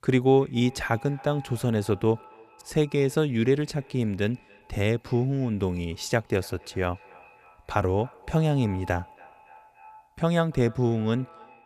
그리고 이 작은 땅 조선에서도 세계에서 유래를 찾기 힘든 대부흥 운동이 시작되었었지요. 바로 평양입니다. 평양 대부흥은